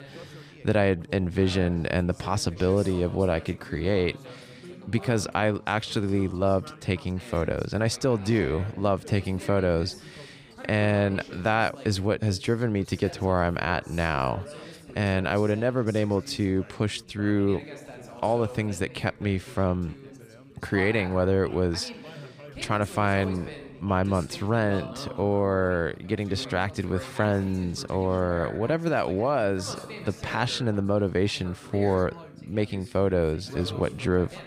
that I had envisioned and the possibility of what I could create because I actually loved taking photos and I still do love taking photos. And that is what has driven me to get to where I'm at now. And I would have never been able to push through. All the things that kept me from creating, whether it was trying to find my month's rent or getting distracted with friends or whatever that was, the passion and the motivation for making photos is what drove